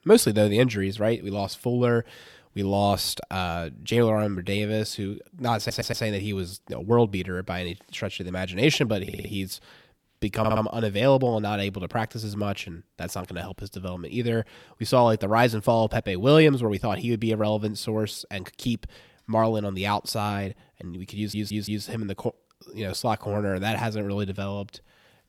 mostly, though, the injuries. Right, we lost Fuller. We lost uh, Jalen or Davis, who, not saying that he was a world beater by any stretch of the imagination, but he's become unavailable and not able to practice as much, and that's not going to help his development either. We saw like the rise and fall of Pepe Williams, where we thought he would be a relevant source and could keep Marlin on the outside, and we could use him in the cor- you know slot corner. That hasn't really developed,